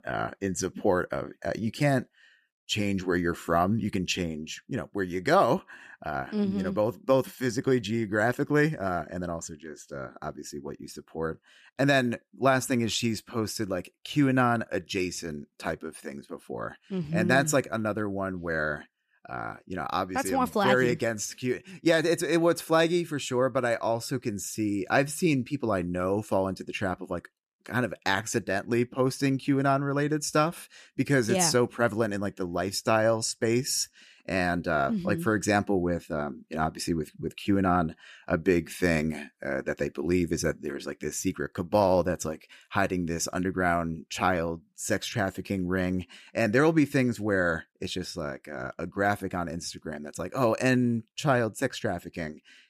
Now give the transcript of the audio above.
uh, in support of uh, you can't change where you're from. You can change, you know, where you go. Uh, mm-hmm. you know, both both physically, geographically, uh, and then also just uh obviously what you support. And then last thing is she's posted like QAnon adjacent type of things before. Mm-hmm. And that's like another one where uh you know obviously that's I'm very against Q yeah it's it what's well, flaggy for sure, but I also can see I've seen people I know fall into the trap of like Kind of accidentally posting QAnon related stuff because it's yeah. so prevalent in like the lifestyle space. And, uh, mm-hmm. like, for example, with, um, you know, obviously with, with QAnon, a big thing, uh, that they believe is that there's like this secret cabal that's like hiding this underground child sex trafficking ring. And there will be things where it's just like a, a graphic on instagram that's like oh end child sex trafficking